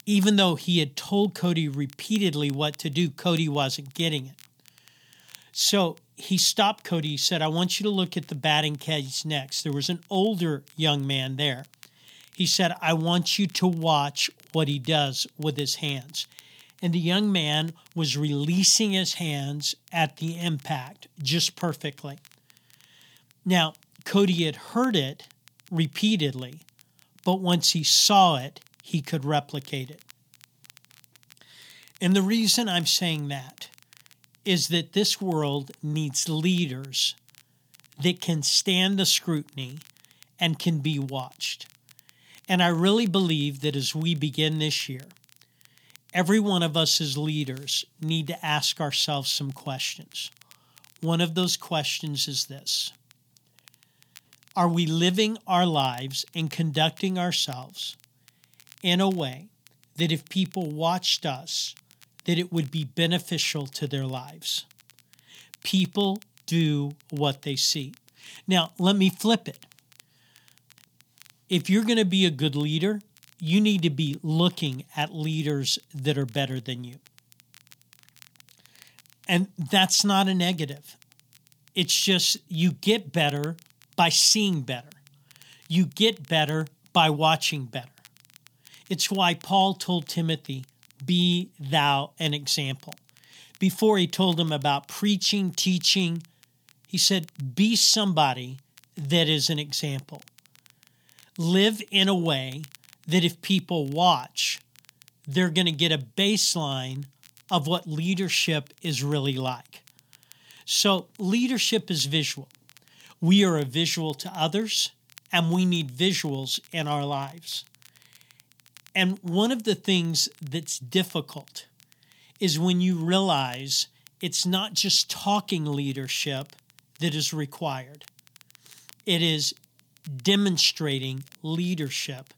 even though he had told cody repeatedly what to do cody wasn't getting it so he stopped cody he said i want you to look at the batting cage next there was an older young man there he said i want you to watch what he does with his hands and the young man was releasing his hands at the impact just perfectly now cody had heard it repeatedly but once he saw it he could replicate it. And the reason I'm saying that is that this world needs leaders that can stand the scrutiny and can be watched. And I really believe that as we begin this year, every one of us as leaders need to ask ourselves some questions. One of those questions is this Are we living our lives and conducting ourselves? in a way that if people watched us that it would be beneficial to their lives people do what they see now let me flip it if you're going to be a good leader you need to be looking at leaders that are better than you and that's not a negative it's just you get better by seeing better you get better by watching better it's why Paul told Timothy, Be thou an example. Before he told him about preaching, teaching, he said, Be somebody that is an example. Live in a way that if people watch, they're going to get a baseline of what leadership is really like. So, leadership is visual. We are a visual to others, and we need visuals in our lives. And one of the things that's difficult is when you realize it's not just talking leadership that is required, it is demonstrating leadership